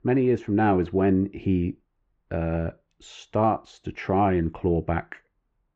many years from now is when he uh starts to try and claw back